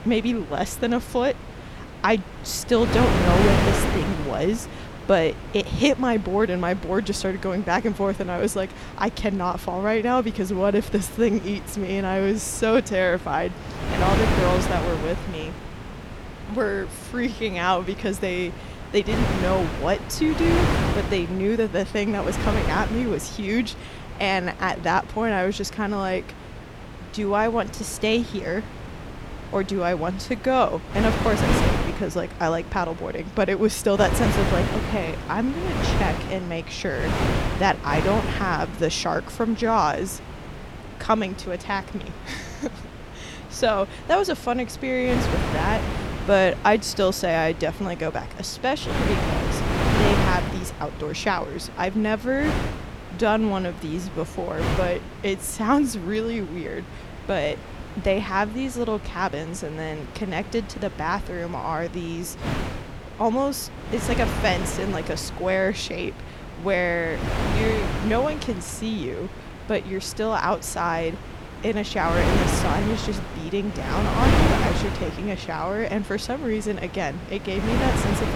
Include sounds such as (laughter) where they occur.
maybe less than a foot. I still don't know what this thing was but it hit my board and my board just started going back and forth and i was like i cannot fall right now because what if this thing eats me and i was so terrified and all the girls that were with me were freaking out because they they didn't know what to do but they knew that the thing that was coming at me was huge and at that point i was just kind of like do i want to stay here or do i want to go and of course i stayed because like i like paddle boarding but it was still that sense of like okay i'm going to check and make sure that i don't have the shark from jaws coming to attack me (laughs) so that was a fun experience with that but i'd still say i definitely go back especially because they have these outdoor showers i've never done one of these before but it sounds really weird but they have these little cabins and then connected to the bathroom are these almost it's like a fence in like a square shape where you no one can see you but you're still outside in a shower and the sun is just beating down on you as you're taking a shower and for some reason again it gave me that sense of